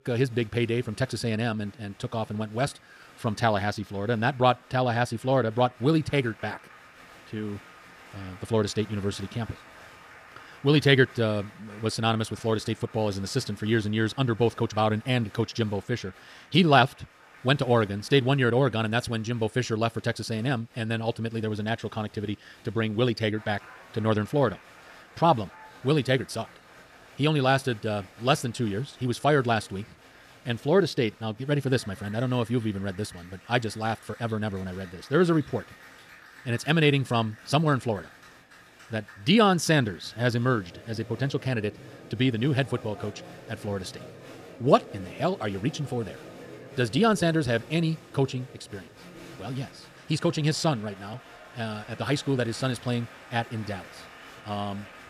uh, his big payday from texas a&m and, and took off and went west from tallahassee florida and that brought tallahassee florida brought willie taggart back to uh, the florida state university campus willie taggart uh, was synonymous with florida state football as an assistant for years and years under both coach bowden and coach jimbo fisher. he left went to oregon stayed one year at oregon and that's when jimbo fisher left for texas a&m and then ultimately there was a natural connectivity to bring willie taggart back to northern florida problem willie taggart sucked he only lasted uh, less than two years he was fired last week. And Florida State, now get ready for this, my friend. I don't know if you've even read this one, but I just laughed forever and ever when I read this. There is a report, and it's emanating from somewhere in Florida, that Deion Sanders has emerged as a potential candidate to be the new head football coach at Florida State. What in the hell are you reaching for there? Does Deion Sanders have any coaching experience? well yes he's coaching his son right now uh, at the high school that his son is playing at in dallas um,